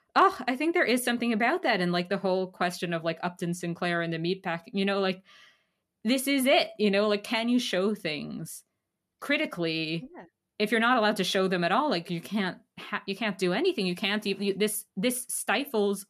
Oh, I think there is something about that, and like the whole question of like Upton Sinclair and the meatpacking. You know, like this is it. You know, like can you show things critically yeah. if you're not allowed to show them at all? Like you can't, ha- you can't do anything. You can't even you, this. This stifles